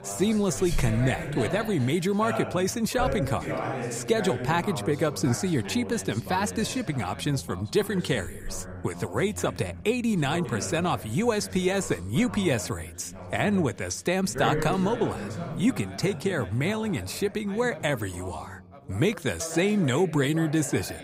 seamlessly connect with every major marketplace and shopping cart. Schedule package pickups and see your cheapest and fastest shipping options from different carriers with rates up to 89% off USPS and UPS rates. And with the stamps.com mobile app, you can take care of mailing and shipping wherever you are. Make the same no-brainer